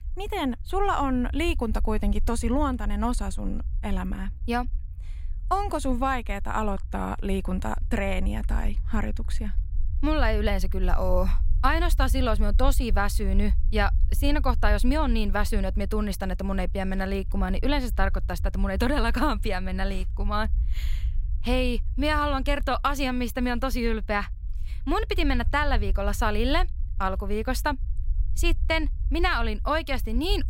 miten, sulla on liikunta kuitenkin tosi luontainen osa sun elämää. Joo. Onko sun vaikeaa aloittaa liikuntatreeniä tai harjoituksia? Mulla ei yleensä kyllä oo. Ainoastaan silloin, jos mä oon tosi väsynyt ja siinä kohtaa, jos mä on niin väsynyt, että mä tunnistan, että mun ei pidä mennä liikkumaan, niin yleensä se tarkoittaa sitä, että mun ei todellakaan pidä mennä liikkumaan. Hei, minä haluan kertoa asian, mistä minä olen tosi ylpeä. Mun piti mennä tällä viikolla salille, alkuviikosta. Sitten minä olin oikeasti niin